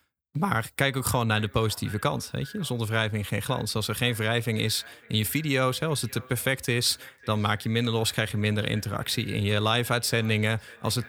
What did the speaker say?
Maar kijk ook gewoon naar de positieve kant. Weet je? Zonder wrijving geen glans. Als er geen wrijving is in je video's, hè? als het te perfect is, dan maak je minder los, krijg je minder interactie in je live-uitzendingen. Als het